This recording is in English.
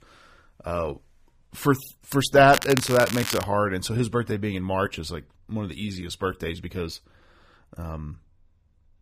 for th- for that, and so that makes it hard. And so his birthday being in March is like one of the easiest birthdays because. Um,